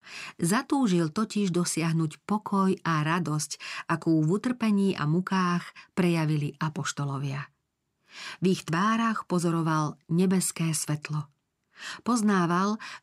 Zatúžil totiž dosiahnuť pokoj a radosť, akú v utrpení a mukách prejavili apoštolovia. V ich tvárach pozoroval nebeské svetlo. Poznával,